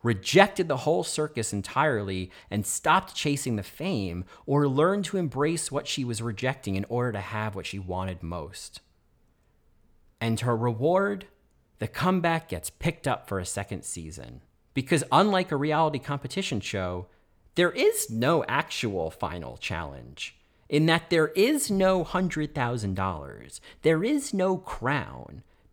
rejected the whole circus entirely and stopped chasing the fame, or learned to embrace what she was rejecting in order to have what she wanted most. And her reward? The comeback gets picked up for a second season. Because unlike a reality competition show, there is no actual final challenge, in that there is no $100,000. There is no crown.